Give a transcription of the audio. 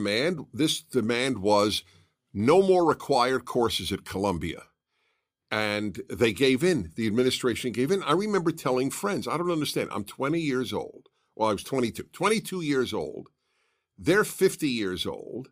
This demand was no more required courses at columbia and they gave in the administration gave in i remember telling friends i don't understand i'm 20 years old well i was 22 22 years old they're 50 years old